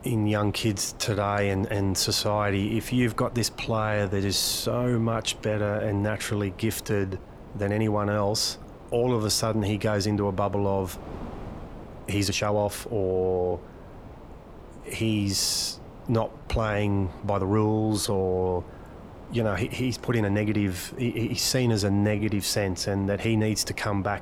in young kids today and, and society, if you've got this player that is so much better and naturally gifted than anyone else, all of a sudden he goes into a bubble of he's a show off or he's not playing by the rules or. You know he, he's put in a negative. He, he's seen as a negative sense, and that he needs to come